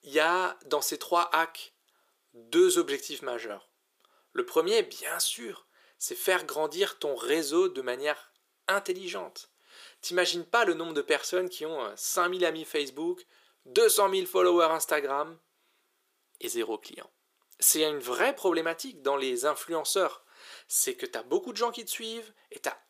il y a dans ces trois hacks deux objectifs majeurs. Le premier, bien sûr, c'est faire grandir ton réseau de manière intelligente. T'imagines pas le nombre de personnes qui ont 5000 amis Facebook, 200 000 followers Instagram et zéro client. C'est une vraie problématique dans les influenceurs. C'est que t'as beaucoup de gens qui te suivent et t'as